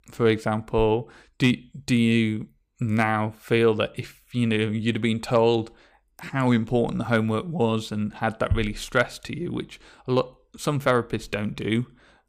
for example do, do you now feel that if you know you'd have been told how important the homework was and had that really stressed to you which a lot some therapists don't do,